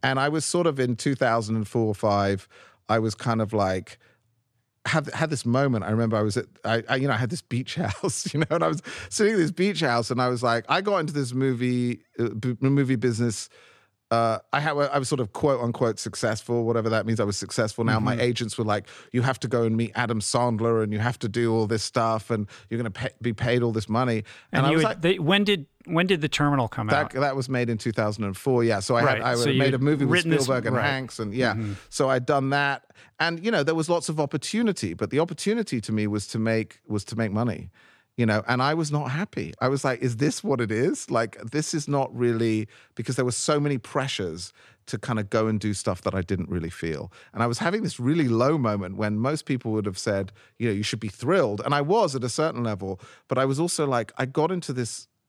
and I was sort of in 2004 or five. I was kind of like. Have had this moment. I remember. I was at. I, I you know. I had this beach house. You know, and I was sitting at this beach house, and I was like, I got into this movie, uh, b- movie business. Uh, I had I was sort of quote unquote successful, whatever that means. I was successful. Now mm-hmm. my agents were like, you have to go and meet Adam Sandler, and you have to do all this stuff, and you're going to be paid all this money. And, and I you was would, like, they, when, did, when did The Terminal come that, out? That was made in two thousand and four. Yeah, so I, right. had, I so had made a movie with Spielberg this, right. and Hanks, and yeah, mm-hmm. so I'd done that, and you know there was lots of opportunity, but the opportunity to me was to make was to make money. You know, and I was not happy. I was like, is this what it is? Like, this is not really, because there were so many pressures to kind of go and do stuff that I didn't really feel. And I was having this really low moment when most people would have said, you know, you should be thrilled. And I was at a certain level, but I was also like, I got into this